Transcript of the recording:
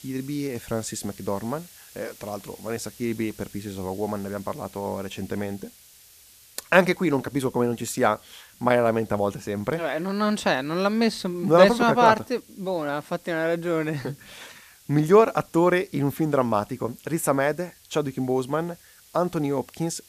e Francis McDormand, eh, tra l'altro, Vanessa Kirby per Pieces of a Woman ne abbiamo parlato recentemente. Anche qui non capisco come non ci sia mai alla a volte, sempre. Beh, non, non c'è, non l'ha messo. da prima parte. Buona, boh, ha fatti una ragione. Miglior attore in un film drammatico: Rizza Ahmed, Chadwick Boseman, Anthony Hopkins,